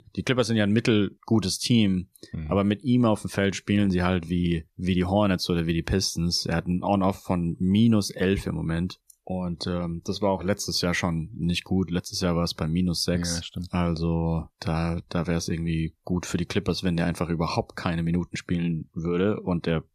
Die Clippers sind ja ein mittelgutes Team, mhm. aber mit ihm auf dem Feld spielen sie halt wie, wie die Hornets oder wie die Pistons. Er hat ein on-off von minus elf im Moment. Und ähm, das war auch letztes Jahr schon nicht gut. Letztes Jahr war es bei minus 6. Ja, also da, da wäre es irgendwie gut für die Clippers, wenn der einfach überhaupt keine Minuten spielen würde. Und der,